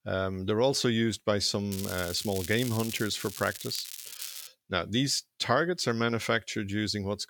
they're also used by some uh, small game hunters for practice now these targets are manufactured using what's